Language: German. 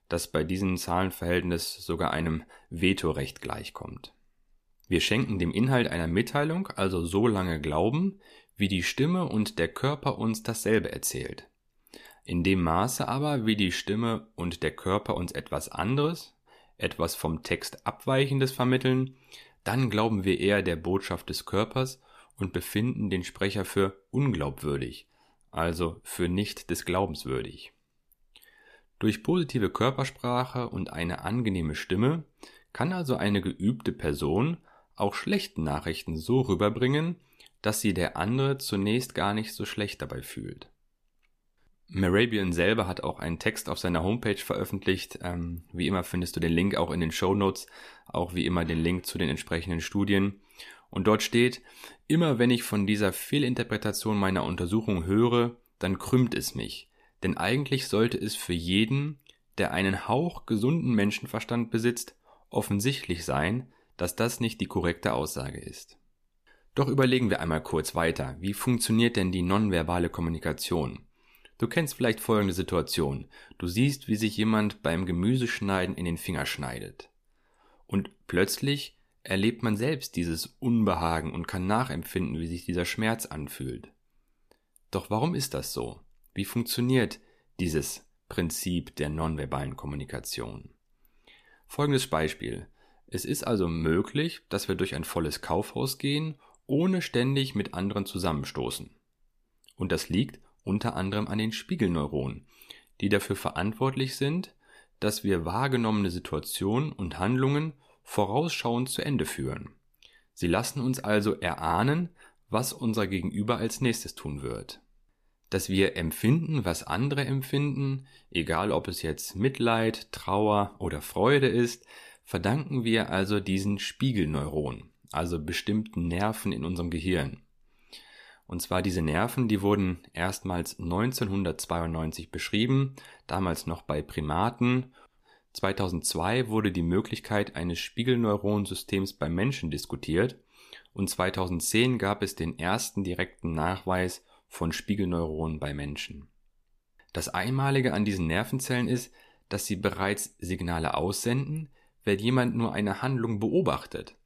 das bei diesem Zahlenverhältnis sogar einem Vetorecht gleichkommt. Wir schenken dem Inhalt einer Mitteilung also so lange Glauben, wie die Stimme und der Körper uns dasselbe erzählt. In dem Maße aber, wie die Stimme und der Körper uns etwas anderes, etwas vom Text abweichendes vermitteln, dann glauben wir eher der Botschaft des Körpers und befinden den Sprecher für unglaubwürdig, also für nicht des Glaubenswürdig. Durch positive Körpersprache und eine angenehme Stimme kann also eine geübte Person auch schlechte Nachrichten so rüberbringen, dass sie der andere zunächst gar nicht so schlecht dabei fühlt. Merabian selber hat auch einen Text auf seiner Homepage veröffentlicht. Ähm, wie immer findest du den Link auch in den Show Notes. Auch wie immer den Link zu den entsprechenden Studien. Und dort steht, immer wenn ich von dieser Fehlinterpretation meiner Untersuchung höre, dann krümmt es mich. Denn eigentlich sollte es für jeden, der einen Hauch gesunden Menschenverstand besitzt, offensichtlich sein, dass das nicht die korrekte Aussage ist. Doch überlegen wir einmal kurz weiter. Wie funktioniert denn die nonverbale Kommunikation? Du kennst vielleicht folgende Situation. Du siehst, wie sich jemand beim Gemüseschneiden in den Finger schneidet. Und plötzlich erlebt man selbst dieses Unbehagen und kann nachempfinden, wie sich dieser Schmerz anfühlt. Doch warum ist das so? Wie funktioniert dieses Prinzip der nonverbalen Kommunikation? Folgendes Beispiel. Es ist also möglich, dass wir durch ein volles Kaufhaus gehen, ohne ständig mit anderen zusammenstoßen. Und das liegt, unter anderem an den Spiegelneuronen, die dafür verantwortlich sind, dass wir wahrgenommene Situationen und Handlungen vorausschauend zu Ende führen. Sie lassen uns also erahnen, was unser Gegenüber als nächstes tun wird. Dass wir empfinden, was andere empfinden, egal ob es jetzt Mitleid, Trauer oder Freude ist, verdanken wir also diesen Spiegelneuronen, also bestimmten Nerven in unserem Gehirn. Und zwar diese Nerven, die wurden erstmals 1992 beschrieben, damals noch bei Primaten. 2002 wurde die Möglichkeit eines Spiegelneuronsystems bei Menschen diskutiert und 2010 gab es den ersten direkten Nachweis von Spiegelneuronen bei Menschen. Das Einmalige an diesen Nervenzellen ist, dass sie bereits Signale aussenden, wenn jemand nur eine Handlung beobachtet.